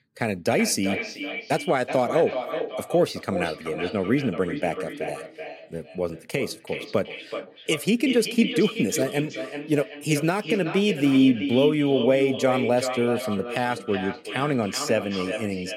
kind of dicey. That's why I thought, oh, of course he's coming out of the game. There's no reason to bring him back after that. That wasn't the case, of course, but. If he can just keep doing this, and you know, he's not going to be the blow you away John Lester from the past where you're counting on seven, eight innings